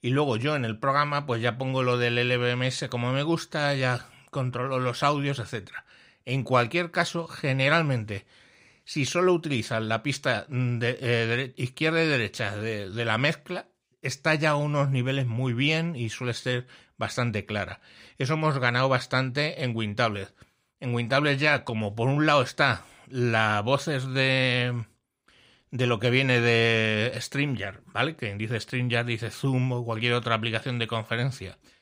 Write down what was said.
Y luego yo en el programa pues ya pongo lo del LBMS como me gusta, ya controlo los audios, etcétera. En cualquier caso, generalmente. Si solo utilizan la pista de, de, de izquierda y derecha de, de la mezcla, está ya a unos niveles muy bien y suele ser bastante clara. Eso hemos ganado bastante en Wintablet. En Wintablet, ya como por un lado está la voz es de, de lo que viene de StreamYard, ¿vale? Que dice StreamYard, dice Zoom o cualquier otra aplicación de conferencia.